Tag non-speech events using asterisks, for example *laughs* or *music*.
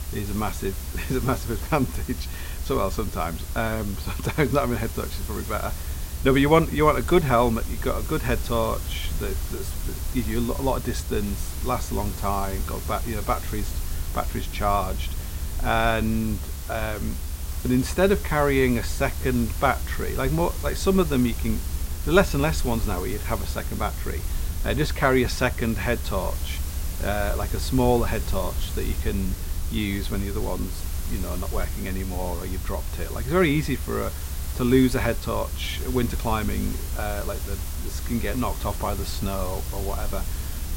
is a massive is a massive advantage. *laughs* so well, sometimes, um, sometimes *laughs* Not having a head torch is probably better. No, but you want you want a good helmet. You've got a good head torch that, that's, that gives you a lot of distance, lasts a long time. Got ba- you know batteries batteries charged, and um, and instead of carrying a second battery, like more like some of them, you can the less and less ones now. Where you'd have a second battery. Uh, just carry a second head torch, uh, like a smaller head torch that you can use when the other ones, you know, are not working anymore or you've dropped it. Like it's very easy for a, to lose a head torch winter climbing. Uh, like the this can get knocked off by the snow or whatever.